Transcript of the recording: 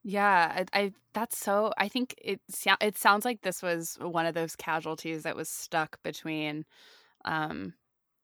yeah I, I that's so I think it. it sounds like this was one of those casualties that was stuck between um